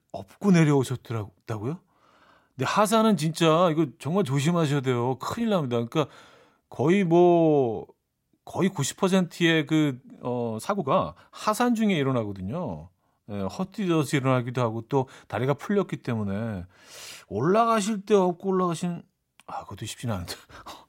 업고 내려오셨더라고요? 하산은 진짜 이거 정말 조심하셔야 돼요 큰일납니다 그러니까 거의 뭐 거의 9 0퍼의그 어~ 사고가 하산 중에 일어나거든요 네, 헛디뎌서 일어나기도 하고 또 다리가 풀렸기 때문에 올라가실 때없고 올라가신 아 그것도 쉽지는 않은데